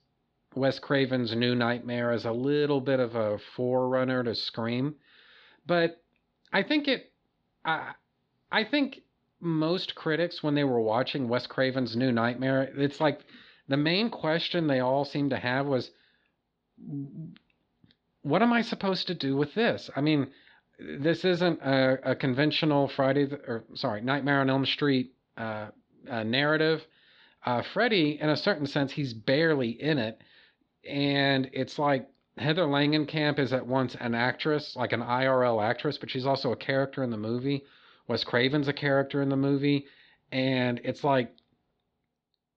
wes craven's new nightmare as a little bit of a forerunner to scream but i think it I, I think most critics when they were watching wes craven's new nightmare it's like the main question they all seemed to have was what am I supposed to do with this? I mean, this isn't a, a conventional Friday, th- or sorry, Nightmare on Elm Street uh, uh narrative. uh freddie in a certain sense, he's barely in it, and it's like Heather Langenkamp is at once an actress, like an IRL actress, but she's also a character in the movie. Wes Craven's a character in the movie, and it's like